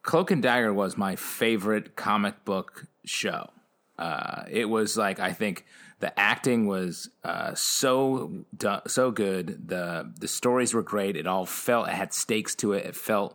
Cloak and Dagger was my favorite comic book show. Uh it was like I think the acting was uh, so du- so good. the The stories were great. It all felt it had stakes to it. It felt